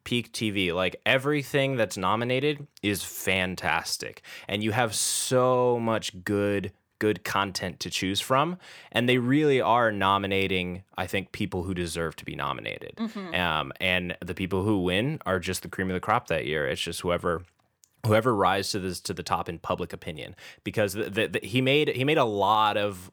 peak TV. Like, everything that's nominated is fantastic. And you have so much good, good content to choose from. And they really are nominating, I think, people who deserve to be nominated. Mm-hmm. Um, and the people who win are just the cream of the crop that year. It's just whoever whoever rise to this to the top in public opinion because the, the, the, he made he made a lot of